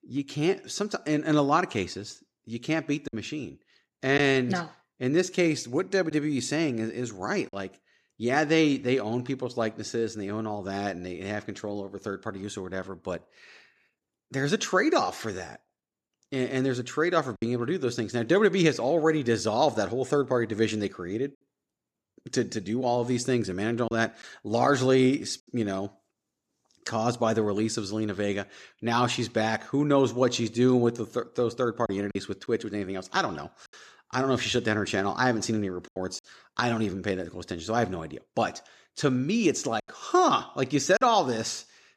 you can't sometimes in, in a lot of cases you can't beat the machine and no. in this case what wwe is saying is, is right like yeah they they own people's likenesses and they own all that and they have control over third-party use or whatever but there's a trade-off for that and, and there's a trade-off for being able to do those things now wwe has already dissolved that whole third-party division they created to, to do all of these things and manage all that largely you know Caused by the release of Zelina Vega. Now she's back. Who knows what she's doing with the th- those third-party entities, with Twitch, with anything else? I don't know. I don't know if she shut down her channel. I haven't seen any reports. I don't even pay that close attention, so I have no idea. But to me, it's like, huh? Like you said, all this,